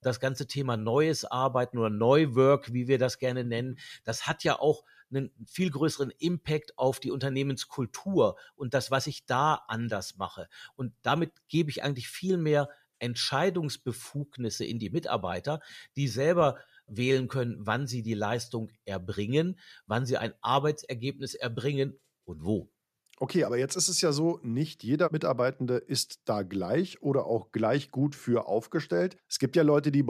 das ganze Thema Neues Arbeiten oder Neu-Work, wie wir das gerne nennen, das hat ja auch einen viel größeren Impact auf die Unternehmenskultur und das, was ich da anders mache. Und damit gebe ich eigentlich viel mehr Entscheidungsbefugnisse in die Mitarbeiter, die selber wählen können, wann sie die Leistung erbringen, wann sie ein Arbeitsergebnis erbringen und wo. Okay, aber jetzt ist es ja so, nicht jeder Mitarbeitende ist da gleich oder auch gleich gut für aufgestellt. Es gibt ja Leute, die